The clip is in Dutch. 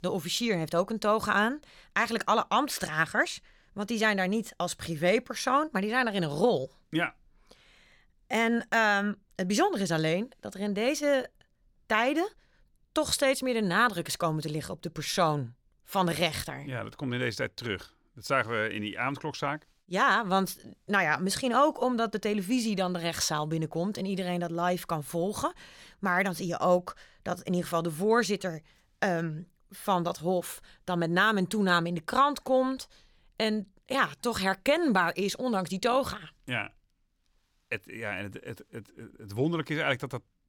De officier heeft ook een toga aan. Eigenlijk alle ambtstragers. Want die zijn daar niet als privépersoon, maar die zijn daar in een rol. Ja. En het bijzondere is alleen dat er in deze tijden. toch steeds meer de nadruk is komen te liggen op de persoon van de rechter. Ja, dat komt in deze tijd terug. Dat zagen we in die aanklokzaak. Ja, want nou ja, misschien ook omdat de televisie dan de rechtszaal binnenkomt. en iedereen dat live kan volgen. Maar dan zie je ook dat in ieder geval de voorzitter. van dat hof. dan met naam en toename in de krant komt. en ja, toch herkenbaar is ondanks die toga. Ja. Het, ja, het, het, het, het wonderlijke is eigenlijk dat dat